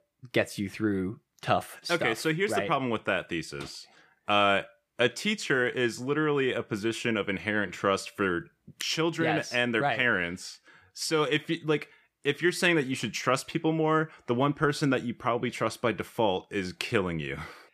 gets you through tough. Stuff, okay, so here's right? the problem with that thesis: uh a teacher is literally a position of inherent trust for children yes, and their right. parents. So if you, like. If you're saying that you should trust people more, the one person that you probably trust by default is killing you.